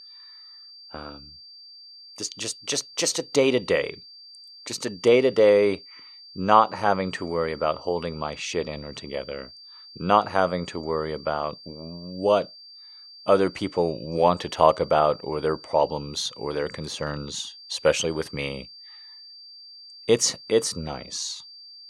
Um, just, just, just, just a day to day just a day to day not having to worry about holding my shit in or together not having to worry about what other people want to talk about or their problems or their concerns especially with me it's it's nice